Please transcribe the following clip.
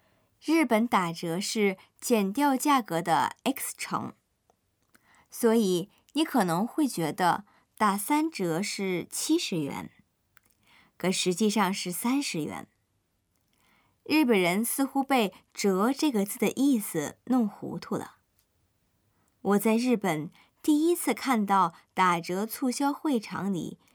日本打折是减掉价格的 x 成。所以你可能会觉得打三折是七十元，可实际上是三十元。日本人似乎被“折”这个字的意思弄糊涂了。我在日本第一次看到打折促销会场里